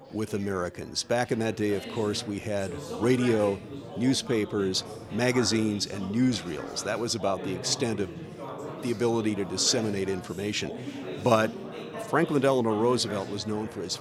with Americans. Back in that day, of course, we had radio, newspapers, magazines, and newsreels. That was about the extent of the ability to disseminate information. But Franklin Delano Roosevelt was known for his